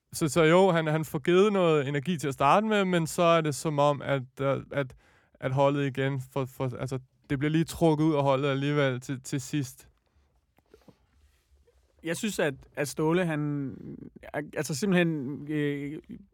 Så, så jo, han, han får givet noget energi til at starte med, men så er det som om, at, at, at, at holdet igen... Får, for, altså, det bliver lige trukket ud af holdet alligevel til, til sidst jeg synes, at, at Ståle, han altså simpelthen